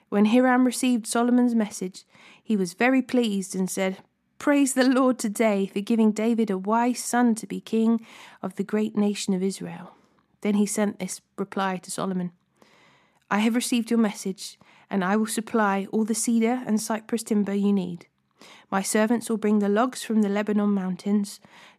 When Hiram received Solomon's message, he was very pleased and said, Praise the Lord today for giving David a wise son to be king of the great nation of Israel. Then he sent this reply to Solomon. I have received your message and I will supply all the cedar and cypress timber you need. My servants will bring the logs from the Lebanon mountains